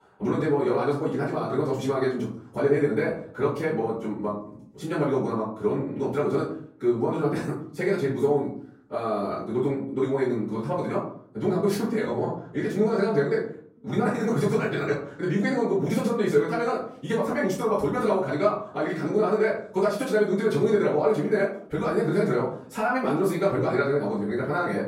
물론 이제 뭐, 여러 안전사고가 있긴 하지만, 그런 건더 조심하게 좀, 좀 관리를 해야 되는데, 그렇게 뭐, 좀 막, 심장마비가 오거나 막, 그런 건 없더라고요. 저는, 그, 무한도전 할 때는, 세계에서 제일 무서운, 아, 그 놀이동 놀이공원에 있는 그것도 타봤거든요. 눈 감고 있으면 돼요. 이렇게 죽는구나 생각하면 돼요. 근데 우리나라에 있는 건그 정도는 아니잖아요. 근데 미국에 있는 건그 우주선처럼 돼 있어요. 그 타면은 이게 막 360도로 막 돌면서 가고 가니까 아 이렇게 가는구나 하는데 그거 다 10초 지나면 눈 뜨면 적응이 되더라고. 아 이거 재밌네. 별거 아니네 그런 생각이 들어요. 사람이 만들었으니까 별거 아니라는 생각이 나오거든요. 그러니까 편안하게